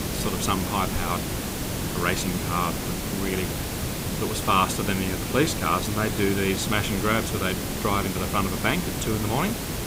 sort of some high powered. Like a racing car that could really, that was faster than any of the police cars, and they'd do these smash and grabs where they'd drive into the front of a bank at two in the morning,